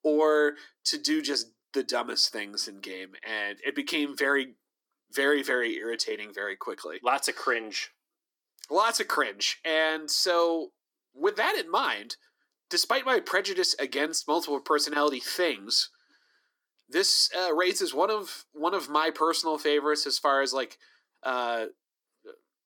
or to do just the dumbest things in game and it became very very very irritating very quickly lots of cringe lots of cringe and so with that in mind despite my prejudice against multiple personality things this uh, raises one of one of my personal favorites as far as like uh